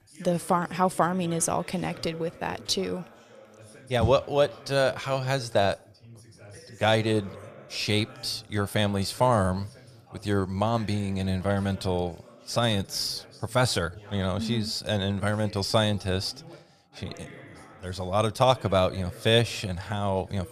the farm how farming is all connected with that too yeah what, what uh, how has that guided shaped your family's farm with your mom being an environmental science professor you know mm-hmm. she's an environmental scientist she uh, there's a lot of talk about you know fish and how you